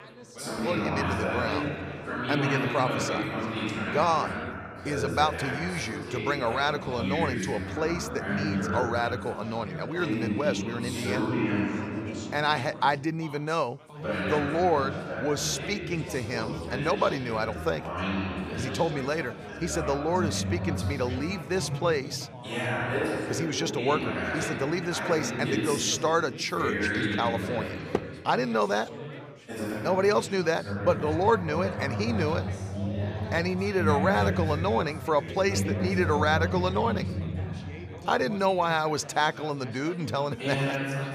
Put him into the ground. And begin to prophesy. God is about to use you to bring a radical anointing to a place that needs a radical anointing. Now we were in the Midwest. We were in Indiana, and I ha- I didn't even know the Lord was speaking to him, and nobody knew. I don't think, because he told me later. He said the Lord is speaking to me to leave this place, because he was just a worker. He said to leave this place and to go start a church in California. I didn't know that nobody else knew that but the lord knew it and he knew it and he needed a radical anointing for a place that needed a radical anointing i didn't know why i was tackling the dude and telling him that